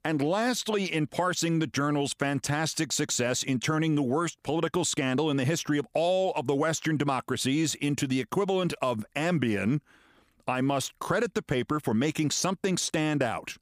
And lastly, in parsing the journal's fantastic success in turning the worst political scandal in the history of all of the Western democracies into the equivalent of Ambien, I must credit the paper for making something stand out.